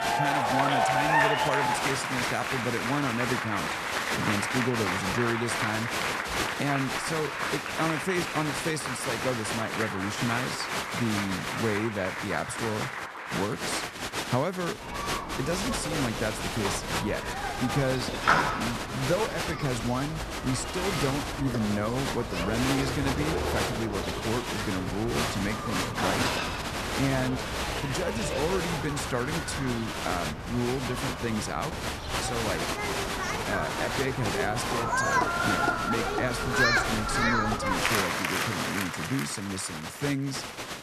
kind of won a tiny little part of its case against Apple, but it won on every count against Google. There was a jury this time, and so it, on a face, on its face, it's like oh, this might revolutionize the way that the App Store works. However, it doesn't seem like that's the case yet because though epic has won we still don't even know what the remedy is going to be effectively what the court is going to rule to make things right and the judge has already been starting to um, rule different things out so like uh, epic had asked it to you know make ask the judge to make some ruling to make sure that google couldn't reintroduce some of the same things